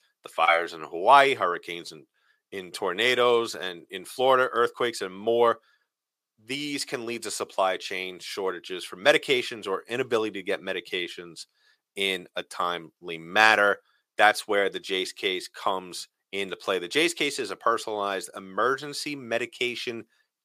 the fires in Hawaii, hurricanes and in, in tornadoes and in Florida, earthquakes and more. These can lead to supply chain shortages for medications or inability to get medications in a timely manner. That's where the Jace case comes into play. The Jace case is a personalized emergency medication